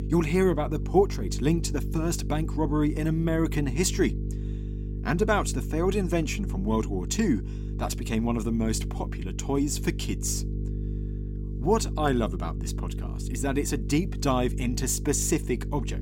you'll hear about the portrait linked to the first bank robbery in American history and about the failed invention from World War II that became one of the most popular toys for kids. What I love about this podcast is that it's a deep dive into specific